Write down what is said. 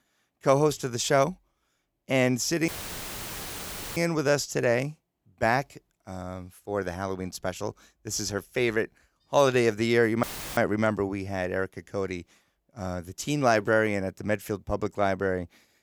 co-host of the show, and sitting in with us today, back um, for the Halloween special. This is her favorite holiday of the year. You might remember we had Erica Cody. Uh, the teen librarian at the Medfield Public Library,